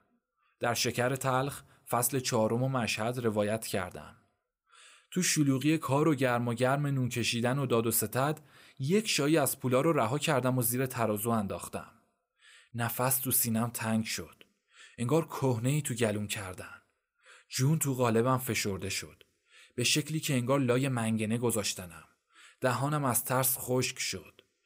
در شکر تلخ فصل چهارم و مشهد روایت کردم. تو شلوغی کار و گرم و گرم نون کشیدن و داد و ستد یک شایی از پولا رو رها کردم و زیر ترازو انداختم. نفس تو سینم تنگ شد. انگار کهنه تو گلوم کردن. جون تو قالبم فشرده شد به شکلی که انگار لای منگنه گذاشتنم دهانم از ترس خشک شد